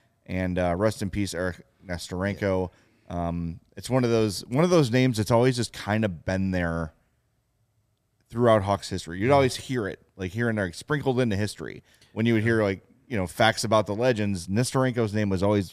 And uh, rest in peace, Eric Nestorenko. Yeah. Um, it's one of, those, one of those names that's always just kind of been there throughout Hawks history. You'd always hear it. Like here and there like, sprinkled into history. When you would yeah. hear like, you know, facts about the legends, Nestoranko's name was always